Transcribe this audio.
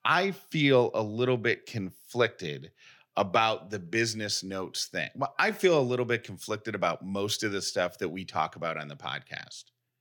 I feel a little bit conflicted about the business notes thing. Well I feel a little bit conflicted about most of the stuff that we talk about on the podcast.